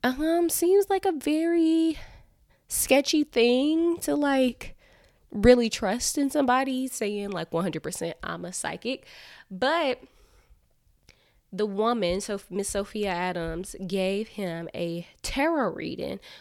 um, seems like a very sketchy thing to like really trust in somebody saying like one hundred percent I'm a psychic, but. The woman, so Miss Sophia Adams, gave him a tarot reading